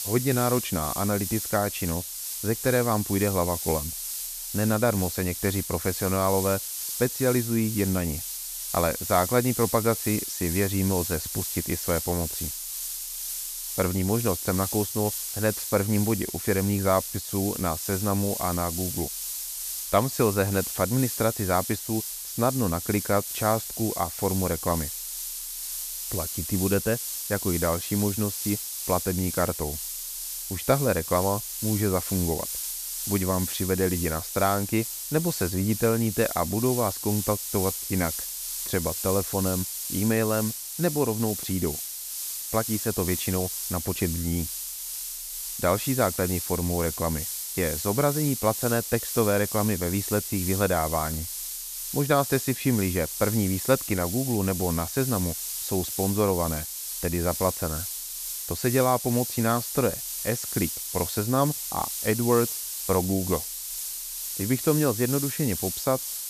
hodně náročná analytická činnost, ze které vám půjde hlava kolem. Nenadarmo se někteří profesionálové specializují jen na ně ale základní propagaci si věřím lze spustit i své pomocí. První možnost jsem nakousnul hned v prvním bodě u firmních zápisů na Seznamu a na Google. Tam si lze hned v administraci zápisů snadno naklikat částku a formu reklamy. Platit ji budete, jako i další možnosti, platební kartou. Už tahle reklama může zafungovat. Buď vám přivede lidi na stránky, nebo se zviditelníte a budou vás kontaktovat jinak, Třeba telefonem, e-mailem nebo rovnou přijdou. Platí se to většinou na počet dní. Další základní formou reklamy je zobrazení placené textové reklamy ve výsledcích vyhledávání. Možná jste si všimli, že první výsledky na Google nebo na seznamu jsou sponzorované, tedy zaplacené. To se dělá pomocí nástroje s pro seznam a AdWords pro Google. Kdybych to měl zjednodušeně popsat,